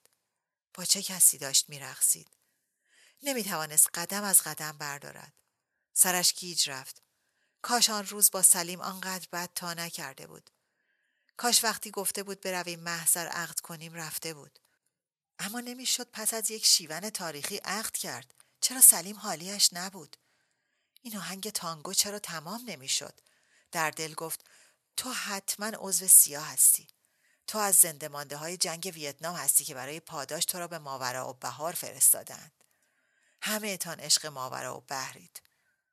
با چه کسی داشت میرخصید نمیتوانست قدم از قدم بردارد سرش گیج رفت کاش آن روز با سلیم آنقدر بد تا نکرده بود کاش وقتی گفته بود برویم محضر عقد کنیم رفته بود اما نمیشد پس از یک شیون تاریخی عقد کرد چرا سلیم حالیش نبود؟ این آهنگ تانگو چرا تمام نمیشد؟ در دل گفت تو حتما عضو سیاه هستی. تو از زنده های جنگ ویتنام هستی که برای پاداش تو را به ماورا و بهار فرستادند. همه عشق ماورا و بهرید.